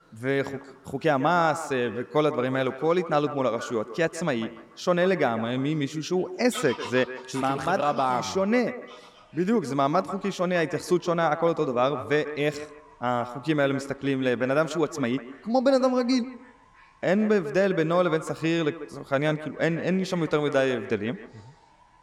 וחוקי וחוק, המס וכל הדברים האלו, כל התנהלות מול הרשויות כעצמאי, שונה לגמרי ממישהו שהוא עסק, זה מעמד חוקי שונה. בדיוק, זה מעמד חוקי שונה, ההתייחסות שונה, הכל אותו דבר, ואיך החוקים האלה מסתכלים לבן אדם שהוא עצמאי, כמו בן אדם רגיל. אין הבדל בינו לבין שכיר, לצורך העניין, כאילו, אין, אין שם יותר מדי הבדלים.